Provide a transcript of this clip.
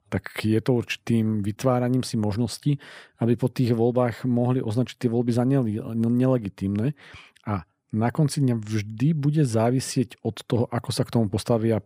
tak je to určitým vytváraním si možnosti, aby po tých voľbách mohli označiť tie voľby za ne- ne- nelegitímne. A na konci dňa vždy bude závisieť od toho, ako sa k tomu postavia